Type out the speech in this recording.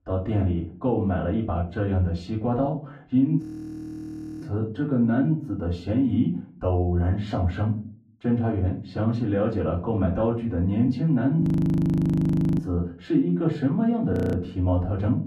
到店里购买了一把这样的西瓜刀，因此这个男子的嫌疑陡然上升。侦查员详细了解了购买刀具的年轻男子是一个什么样的体貌特征